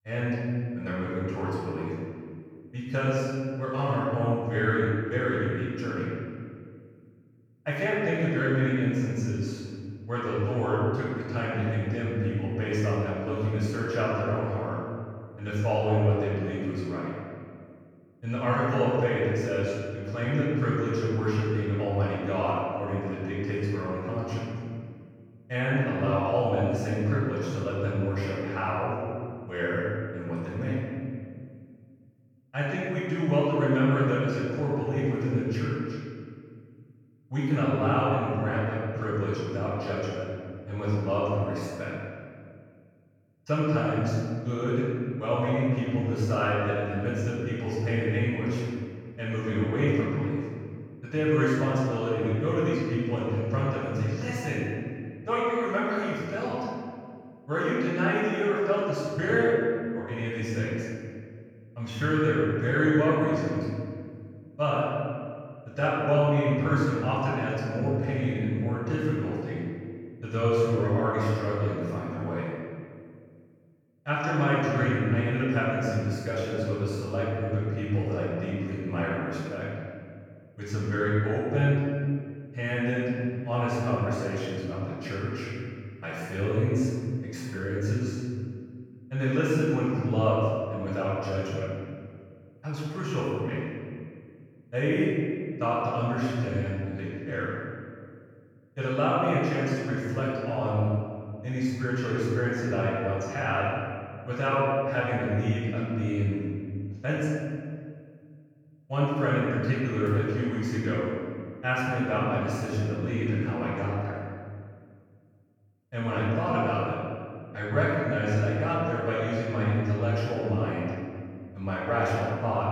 and when they're moving towards belief, because we're on our own very, very unique journey. I can't think of very many instances. Where the Lord took the time to condemn people based on them looking to search out their own heart and to following what they believed was right. In the article of faith, it says, We claim the privilege of worshiping Almighty God according to the dictates of our own conscience, and allow all men the same privilege to let them worship how, where, and what they may. I think we do well to remember that as a core belief within the church. We can allow and grant the privilege without judgment and with love and respect. Sometimes good, well meaning people decide that in the midst of people's pain and anguish and moving away from belief, that they have a responsibility to go to these people and confront them and say, Listen, don't you remember how you felt? Or are you denying that you ever felt the spirit? Or any of these things. I'm sure they're very well reasoned, but. That that well-meaning person often adds more pain and more difficulty to those who are already struggling to find their way. After my dream, I ended up having some discussions with a select group of people that I deeply admire and respect, with some very open, candid, and honest conversations about the church, my feelings, experiences, and they listened with love and without judgment. That was crucial for me. They thought to understand and to care it allowed me a chance to reflect on any spiritual experience that i once had without having the need of being offensive one friend in particular a few weeks ago asked me about my decision to leave and how i got there and when i thought about it i recognized that i got there by using my intellectual mind and my rational thought